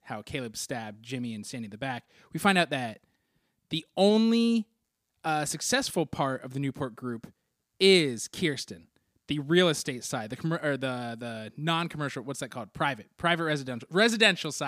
how Caleb stabbed Jimmy and Sandy in the back. We find out that the only uh, successful part of the Newport Group is Kirsten, the real estate side, the, comm- the, the non commercial, what's that called? Private, private residential, residential